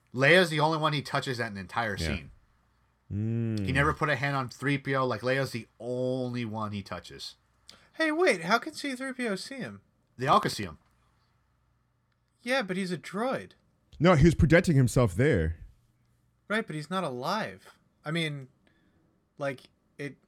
Leia's the only one he touches at an entire scene. Yeah. Mm. He never put a hand on three PO like Leia's the only one he touches. Hey, wait! How can C three PO see him? They all can see him. Yeah, but he's a droid. No, he was projecting himself there. Right, but he's not alive. I mean, like it—it